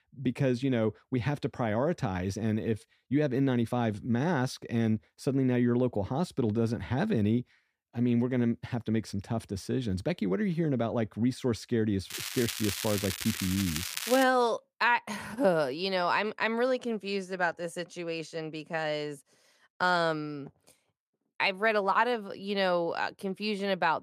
because you know we have to prioritize and if you have n95 mask and suddenly now your local hospital doesn't have any i mean we're going to have to make some tough decisions becky what are you hearing about like resource scarcity as, scarcity as far as like ppe's well i uh, you know i'm i'm really confused about this situation because um i've read a lot of you know uh, confusion about